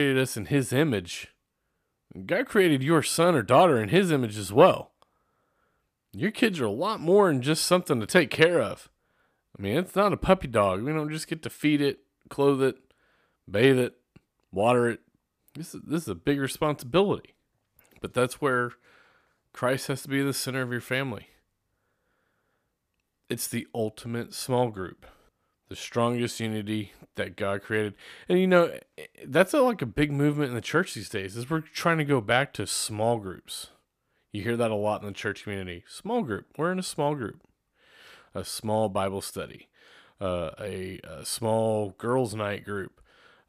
us in his image, god created your son or daughter in his image as well. your kids are a lot more than just something to take care of. i mean, it's not a puppy dog. we don't just get to feed it, clothe it, bathe it water it this is a big responsibility but that's where christ has to be the center of your family it's the ultimate small group the strongest unity that god created and you know that's a, like a big movement in the church these days as we're trying to go back to small groups you hear that a lot in the church community small group we're in a small group a small bible study uh, a, a small girls night group